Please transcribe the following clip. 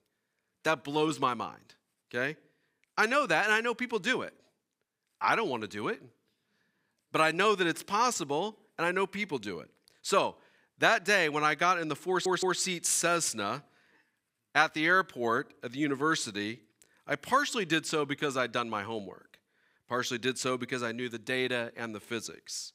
That blows my mind, okay? I know that and I know people do it. I don't wanna do it, but I know that it's possible and I know people do it. So that day when I got in the four seat Cessna at the airport at the university, I partially did so because I'd done my homework, partially did so because I knew the data and the physics.